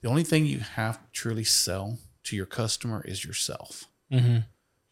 The only thing you have to truly really sell to your customer is yourself. Mm-hmm.